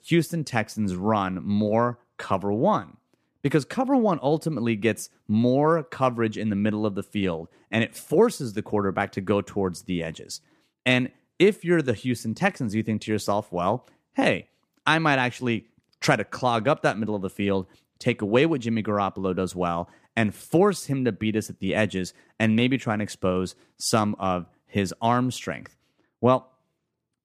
Houston Texans run more cover one because cover one ultimately gets more coverage in the middle of the field and it forces the quarterback to go towards the edges. And if you're the Houston Texans, you think to yourself, well, hey, I might actually try to clog up that middle of the field, take away what Jimmy Garoppolo does well, and force him to beat us at the edges and maybe try and expose some of his arm strength. Well,